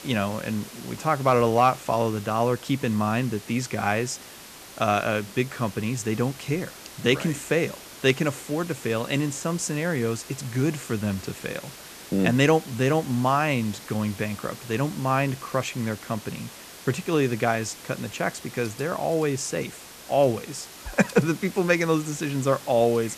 you know and we talk about it a lot follow the dollar keep in mind that these guys uh, uh, big companies they don't care they right. can fail they can afford to fail and in some scenarios it's good for them to fail and they don't they don't mind going bankrupt they don't mind crushing their company particularly the guys cutting the checks because they're always safe always the people making those decisions are always